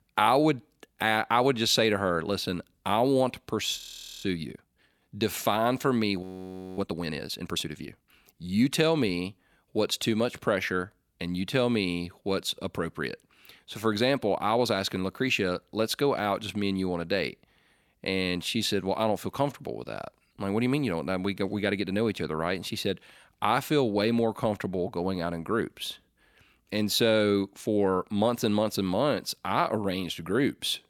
I would, I would just say to her, listen, I want to pursue you. Define for me what the win is in pursuit of you. You tell me what's too much pressure and you tell me what's appropriate. So, for example, I was asking Lucretia, let's go out just me and you on a date. And she said, well, I don't feel comfortable with that. I'm like, what do you mean you don't? We got to get to know each other, right? And she said, I feel way more comfortable going out in groups. And so, for months and months and months, I arranged groups.